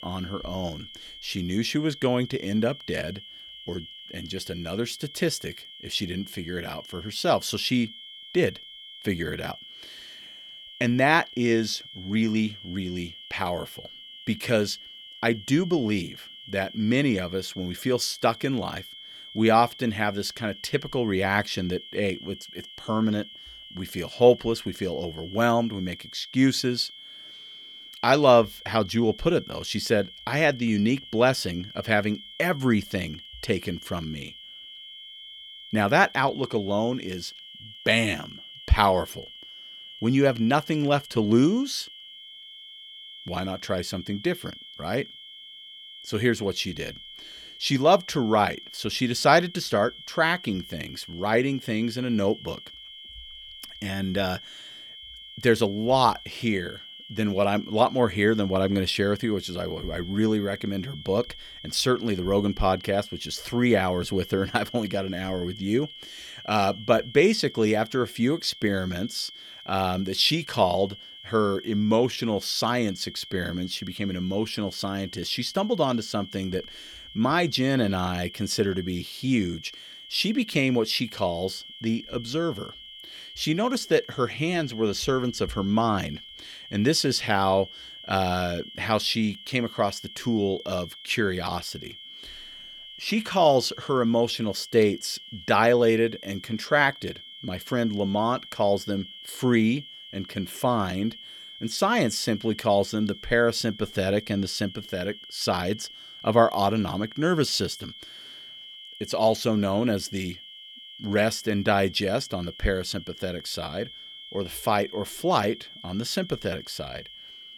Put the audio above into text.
on her own. She knew she was going to end up dead or and just another statistic if she didn't figure it out for herself. So she did figure it out. And that is really really powerful because I do believe that many of us, when we feel stuck in life, we often have this kind of typical reaction that, hey, it's, it's permanent. We feel hopeless. We feel overwhelmed. We make excuses. I love how Jewel put it, though. She said, I had the unique blessing of having everything taken from me. Now, that outlook alone is bam, powerful. When you have nothing left to lose, why not try something different, right? So here's what she did. She loved to write. So she decided to start tracking things, writing things in a notebook. And uh, there's a lot here. Than what I'm a lot more here than what I'm going to share with you, which is I, I really recommend her book and certainly the Rogan podcast, which is three hours with her, and I've only got an hour with you. Uh, but basically, after a few experiments um, that she called her emotional science experiments, she became an emotional scientist. She stumbled onto something that my Jen and I consider to be huge. She became what she calls the observer. She noticed that her hands were the servants of her mind. And this is how, uh, how she came across the tool of curiosity. She calls her emotional states dilated and contracted. My friend Lamont calls them free and confined. And science simply calls them the parasympathetic and the sympathetic sides of our autonomic nervous system. It's also known as the rest and digest on the parasympathetic side. Or the fight or flight on the sympathetic side.